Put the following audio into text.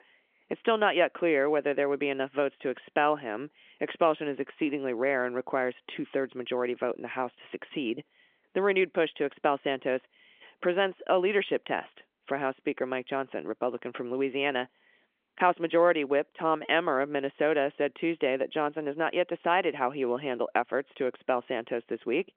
It's still not yet clear whether there would be enough votes to expel him. Expulsion is exceedingly rare and requires two-thirds majority vote in the House to succeed. The renewed push to expel Santos presents a leadership test for House Speaker Mike Johnson, Republican from Louisiana. House Majority Whip Tom Emmer of Minnesota said Tuesday that Johnson has not yet decided how he will handle efforts to expel Santos this week.